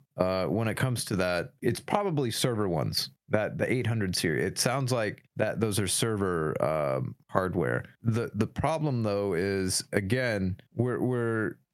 uh, when it comes to that, it's probably server ones that the 800 series. It sounds like that those are server uh, hardware. the The problem though is, again, we're, we're